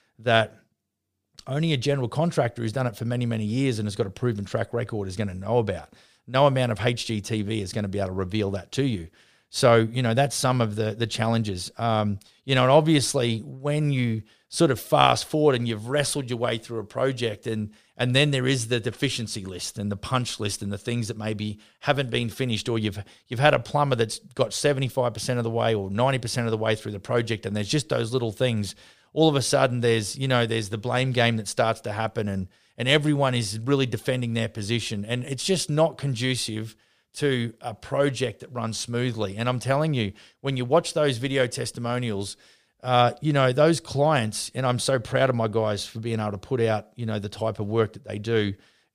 that only a general contractor who's done it for many many years and has got a proven track record is going to know about no amount of hgtv is going to be able to reveal that to you so you know that's some of the the challenges. Um, you know, and obviously when you sort of fast forward and you've wrestled your way through a project, and and then there is the deficiency list and the punch list and the things that maybe haven't been finished, or you've you've had a plumber that's got seventy five percent of the way or ninety percent of the way through the project, and there's just those little things. All of a sudden, there's you know there's the blame game that starts to happen, and and everyone is really defending their position, and it's just not conducive to a project that runs smoothly and i'm telling you when you watch those video testimonials uh, you know those clients and i'm so proud of my guys for being able to put out you know the type of work that they do